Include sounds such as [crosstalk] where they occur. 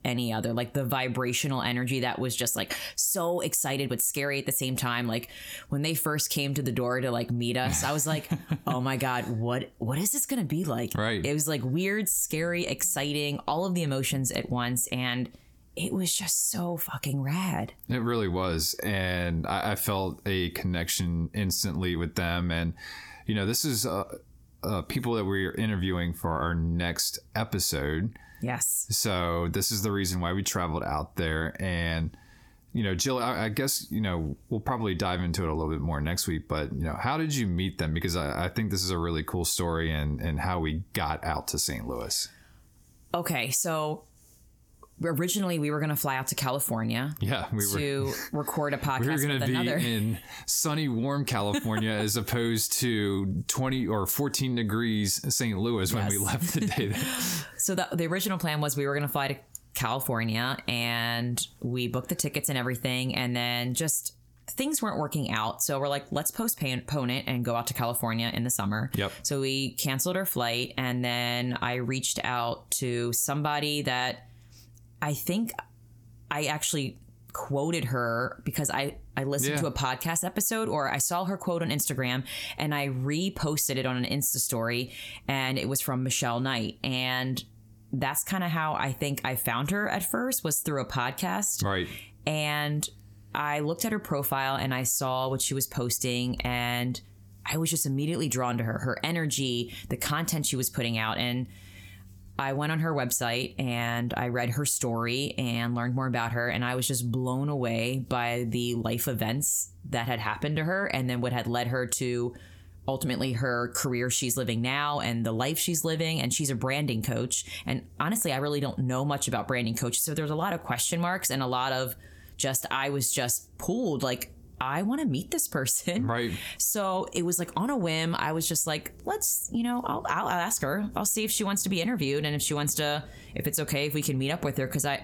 any other like the vibrational energy that was just like so excited but scary at the same time like when they first came to the door to like meet us i was like [laughs] oh my god what what is this gonna be like right it was like weird scary exciting all of the emotions at once and it was just so fucking rad it really was and i, I felt a connection instantly with them and you know this is uh, uh people that we're interviewing for our next episode Yes. So this is the reason why we traveled out there, and you know, Jill. I, I guess you know we'll probably dive into it a little bit more next week. But you know, how did you meet them? Because I, I think this is a really cool story, and, and how we got out to St. Louis. Okay. So originally we were going to fly out to California. Yeah. We to were. record a podcast. [laughs] we were going to be another. in sunny, warm California [laughs] as opposed to twenty or fourteen degrees St. Louis yes. when we left the day. That- [laughs] So the, the original plan was we were gonna fly to California and we booked the tickets and everything and then just things weren't working out so we're like let's postpone P- it and go out to California in the summer. Yep. So we canceled our flight and then I reached out to somebody that I think I actually quoted her because I I listened yeah. to a podcast episode or I saw her quote on Instagram and I reposted it on an Insta story. And it was from Michelle Knight. And that's kind of how I think I found her at first was through a podcast. Right. And I looked at her profile and I saw what she was posting. And I was just immediately drawn to her, her energy, the content she was putting out. And I went on her website and I read her story and learned more about her. And I was just blown away by the life events that had happened to her and then what had led her to ultimately her career she's living now and the life she's living and she's a branding coach and honestly I really don't know much about branding coaches so there's a lot of question marks and a lot of just I was just pulled like I want to meet this person right so it was like on a whim I was just like let's you know I'll, I'll I'll ask her I'll see if she wants to be interviewed and if she wants to if it's okay if we can meet up with her cuz I